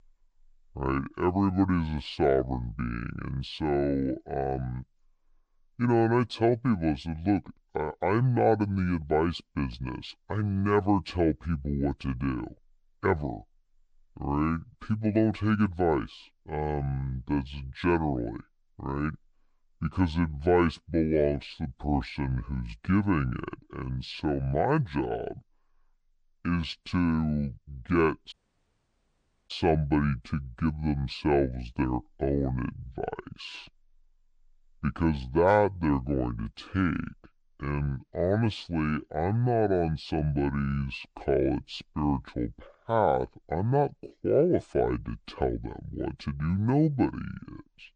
right? Everybody's a sovereign being. And so, um, you know, and I tell people, I said, look, I, I'm not in the advice business. I never tell people what to do, ever, right? People don't take advice. Um, that's generally, right? Because advice belongs to the person who's giving it. And so, my job is to get somebody to give themselves their own advice because that they're going to take. And honestly, I'm not on somebody's call it spiritual path. I'm not qualified to tell them what to do. Nobody is.